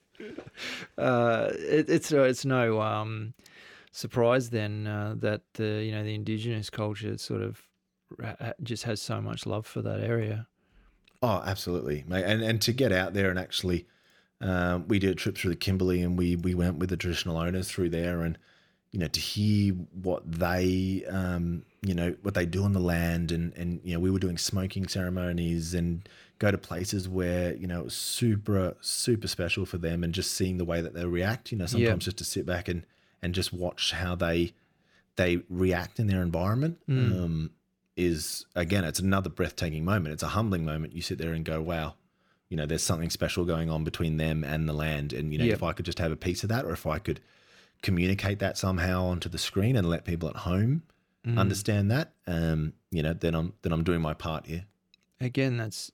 uh, it, it's it's no um, surprise then uh, that the you know the indigenous culture sort of just has so much love for that area oh absolutely mate. and and to get out there and actually um, we did a trip through the Kimberley and we we went with the traditional owners through there and you know, to hear what they um, you know, what they do on the land and and you know, we were doing smoking ceremonies and go to places where, you know, it was super, super special for them and just seeing the way that they react, you know, sometimes yeah. just to sit back and, and just watch how they they react in their environment mm. um is again, it's another breathtaking moment. It's a humbling moment. You sit there and go, wow, you know, there's something special going on between them and the land. And you know, yeah. if I could just have a piece of that or if I could Communicate that somehow onto the screen and let people at home mm. understand that. Um, you know, then I'm then I'm doing my part here. Again, that's